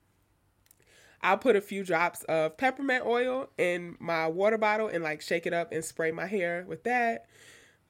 i'll put a few drops of peppermint oil in my water bottle and like shake it up and spray my hair with that